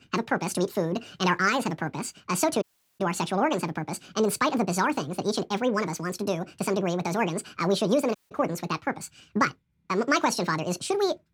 have a purpose to eat food and our eyes have a purpose, uh, so too do our sexual organs have a purpose, and in spite of the bizarre things that each and every one of us wants to do to some degree with those organs, uh, we should use them in accordance with that purpose. But uh, m- my question, father, is should we